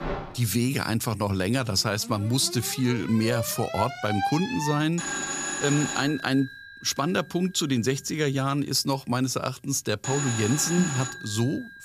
die Wege einfach noch länger. Das heißt, man musste viel mehr vor Ort beim Kunden sein. Ein, ein spannender Punkt zu den 60er Jahren ist noch meines Erachtens, der Paulo Jensen hat so